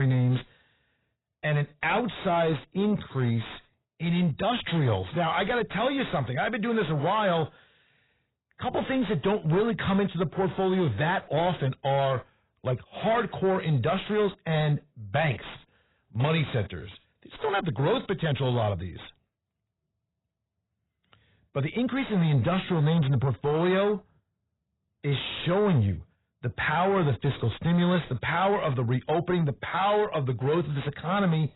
names and an outsized increase in industrials now i got to tell you something i've been doing this a while a couple things that don't really come into the portfolio that often are like hardcore industrials and banks money centers these don't have the growth potential a lot of these but the increase in the industrial names in the portfolio is showing you the power of the fiscal stimulus, the power of the reopening, the power of the growth of this economy